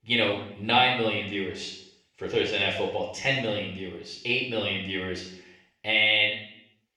you know, nine million viewers for Thursday Night Football, ten million viewers, eight million viewers, and